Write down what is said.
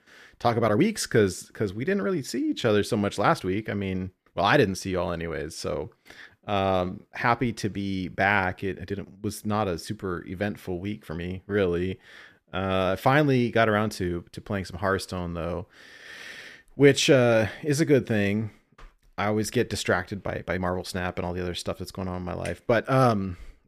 talk about our weeks because cause we didn't really see each other so much last week. I mean, well, I didn't see y'all anyways, so um happy to be back. It it didn't was not a super eventful week for me, really. I uh, finally got around to to playing some Hearthstone though, which uh, is a good thing. I always get distracted by by Marvel Snap and all the other stuff that's going on in my life. But